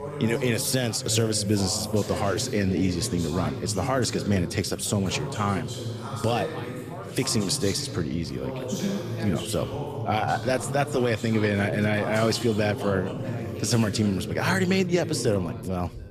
you know in a sense a services business is both the hardest and the easiest thing to run it's the hardest because man it takes up so much of your time but fixing mistakes is pretty easy like mm-hmm. you know so uh, that's that's the way i think of it and i, and I, I always feel bad for because some of our team members like i already made the episode i'm like well